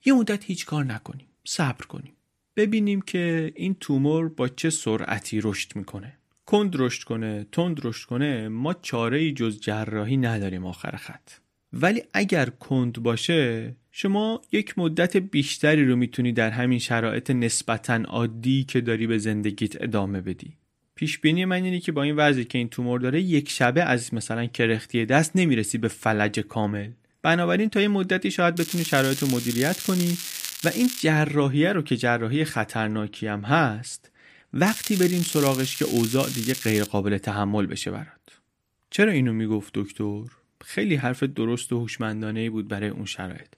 یه مدت هیچ کار نکنیم صبر کنیم ببینیم که این تومور با چه سرعتی رشد میکنه کند رشد کنه تند رشد کنه ما چاره جز جراحی نداریم آخر خط ولی اگر کند باشه شما یک مدت بیشتری رو میتونی در همین شرایط نسبتا عادی که داری به زندگیت ادامه بدی پیش بینی من اینه یعنی که با این وضعی که این تومور داره یک شبه از مثلا کرختی دست نمیرسی به فلج کامل بنابراین تا یه مدتی شاید بتونی شرایط رو مدیریت کنی و این جراحیه رو که جراحی خطرناکی هم هست وقتی بریم سراغش که اوضاع دیگه غیر قابل تحمل بشه برات چرا اینو میگفت دکتر؟ خیلی حرف درست و هوشمندانه ای بود برای اون شرایط